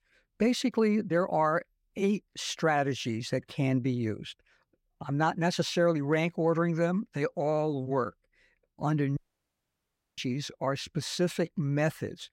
Basically, there are eight strategies that can be used. I'm not necessarily rank ordering them, they all work. Underneath strategies are specific methods,